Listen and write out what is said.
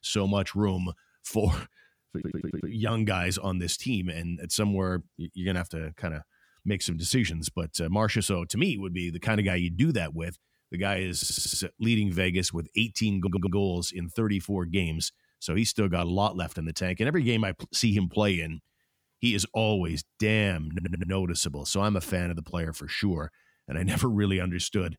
so much room for young guys on this team and at somewhere you're gonna have to kind of make some decisions but uh, Marcio, so to me would be the kind of guy you do that with the guy is leading vegas with 18 goals in 34 games so he's still got a lot left in the tank and every game i p- see him play in he is always damn noticeable so i'm a fan of the player for sure and i never really understood